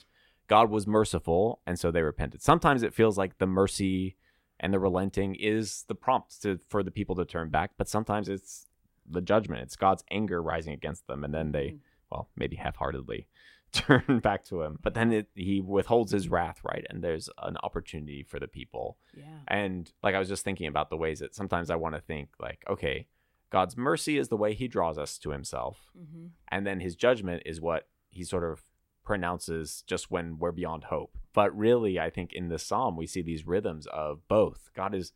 God was merciful and so they repented. Sometimes it feels like the mercy and the relenting is the prompt to for the people to turn back, but sometimes it's the judgment, it's God's anger rising against them and then they mm-hmm well maybe half-heartedly turn back to him but then it, he withholds mm-hmm. his wrath right and there's an opportunity for the people yeah and like i was just thinking about the ways that sometimes i want to think like okay god's mercy is the way he draws us to himself mm-hmm. and then his judgment is what he sort of pronounces just when we're beyond hope but really i think in the psalm we see these rhythms of both god is